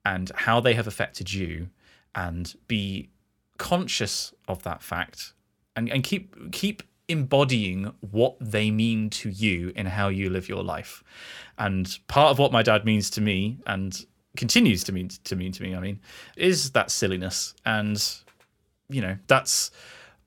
And how they have affected you, and be conscious of that fact. And and keep keep embodying what they mean to you in how you live your life. And part of what my dad means to me and continues to mean to mean to me, I mean, is that silliness. And you know, that's